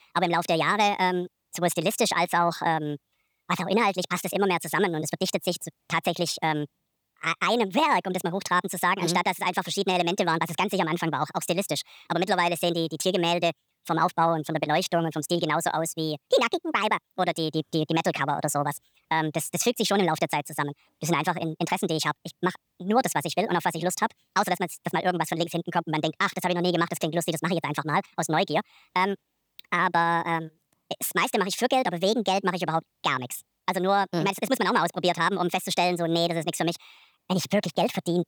Aber im Laufe der Jahre, ähm, sowohl stilistisch als auch, ähm, also auch inhaltlich, passt es immer mehr zusammen und es verdichtet sich zu tatsächlich ähm, einem Werk, um das mal hochtraben zu sagen, mhm. anstatt dass es einfach verschiedene Elemente waren, was es ganz sicher am Anfang war, auch, auch stilistisch. Aber mittlerweile sehen die, die Tiergemälde vom Aufbau und von der Beleuchtung und vom Stil genauso aus wie die nackigen Weiber oder die, die, die, die Metalcover oder sowas. Ähm, das, das fügt sich schon im Laufe der Zeit zusammen. Das sind einfach Interessen, die ich habe. Ich mache nur das, was ich will und auf was ich Lust habe. Außer dass man das mal irgendwas von links hinten kommt und man denkt, ach, das habe ich noch nie gemacht, das klingt lustig, das mache ich jetzt einfach mal aus Neugier. Ähm, aber ähm, das Meiste mache ich für Geld, aber wegen Geld mache ich überhaupt gar nichts. Also nur, hm. ich mein, das, das muss man auch mal ausprobiert haben, um festzustellen, so, nee, das ist nichts für mich. Wenn ich wirklich Geld verdiene,